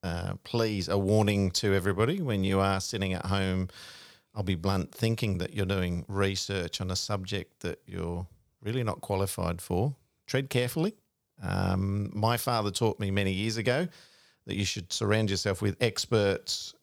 Uh, please a warning to everybody when you are sitting at home i'll be blunt thinking that you're doing research on a subject that you're really not qualified for tread carefully um, my father taught me many years ago that you should surround yourself with experts